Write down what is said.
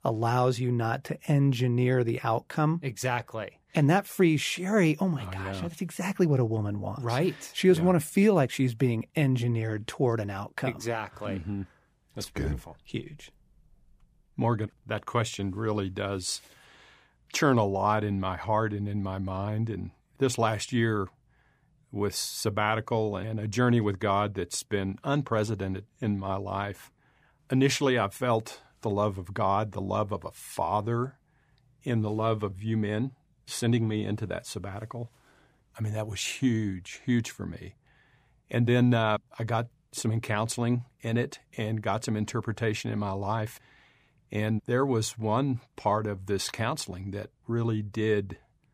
allows you not to engineer the outcome. Exactly. And that frees Sherry, oh my uh, gosh, yeah. that's exactly what a woman wants. Right. She doesn't yeah. want to feel like she's being engineered toward an outcome. Exactly. Mm-hmm. That's, that's beautiful. Good. huge. Morgan, that question really does churn a lot in my heart and in my mind. And this last year, with sabbatical and a journey with God that's been unprecedented in my life, initially I felt the love of God, the love of a father, in the love of you men sending me into that sabbatical. I mean, that was huge, huge for me. And then uh, I got some counseling in it and got some interpretation in my life. And there was one part of this counseling that really did